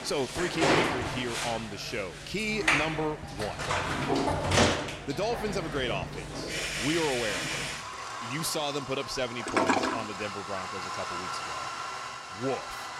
So, three keys to victory here on the show. Key number one the Dolphins have a great offense. We are aware of that. You saw them put up 70 points on the Denver Broncos a couple weeks ago. Woof.